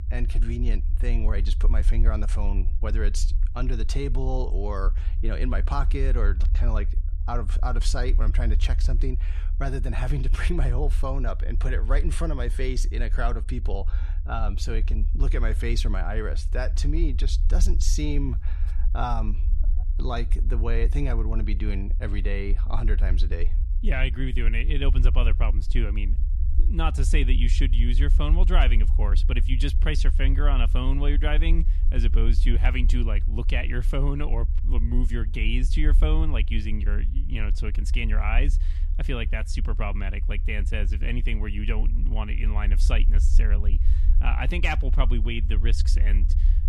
and convenient thing where I just put my finger on the phone whether it's under the table or you know in my pocket or kind of like out of out of sight when I'm trying to check something rather than having to bring my whole phone up and put it right in front of my face in a crowd of people um, so it can look at my face or my iris that to me just doesn't seem um, like the way I thing I would want to be doing every day a hundred times a day yeah I agree with you and it, it opens up other problems too I mean Not to say that you should use your phone while driving, of course, but if you just price your finger on a phone while you're driving, as opposed to having to like look at your phone or move your gaze to your phone, like using your, you know, so it can scan your eyes, I feel like that's super problematic. Like Dan says, if anything where you don't want it in line of sight necessarily, Uh, I think Apple probably weighed the risks and.